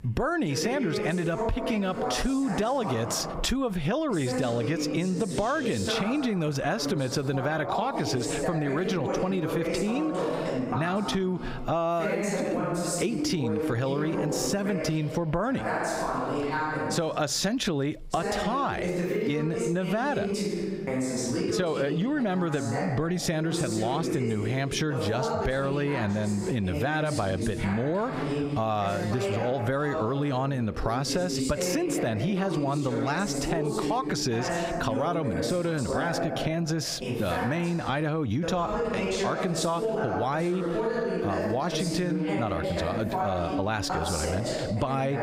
Bernie Sanders ended up picking up two delegates, two of Hillary's delegates, in the bargain, changing those estimates of the Nevada caucuses from the original 20 to 15, now to uh, 18 for Hillary and 17 for Bernie. So essentially a tie in Nevada. So uh, you remember that Bernie Sanders had lost in New Hampshire just barely, and then in Nevada by a bit more. Uh, this was all very early on in the process. But since then, he has won the last 10 caucuses Colorado, Minnesota, Nebraska, Kansas, uh, Maine, Idaho, Utah, Arkansas, Hawaii, uh, Washington, not Arkansas, uh, Alaska is what I meant, by,